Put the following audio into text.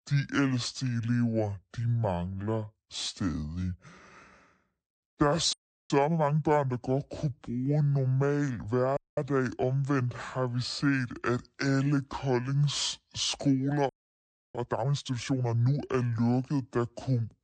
de ældste elever, de mangler stadig. Der er så mange børn, der godt kunne bruge en normal hverdag. Omvendt har vi set, at alle koldingsskoler og daginstitutioner nu er lukket,